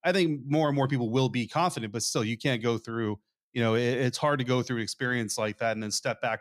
I think more and more people will be confident. But still, you can't go through. You know, it, it's hard to go through an experience like that and then step